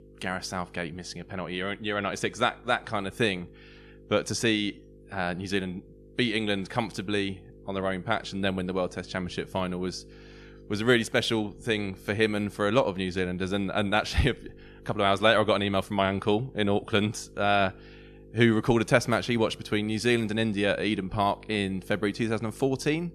gareth southgate missing a penalty year united states that kind of thing but to see uh, new zealand beat england comfortably on their own patch and then win the world test championship final was was a really special thing for him and for a lot of new zealanders and, and actually a couple of hours later i got an email from my uncle in auckland uh, who recalled a test match he watched between new zealand and india at eden park in february